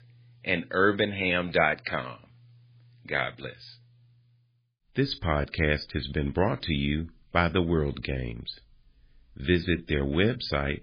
and UrbanHam.com. God bless. This podcast has been brought to you by the World Games. Visit their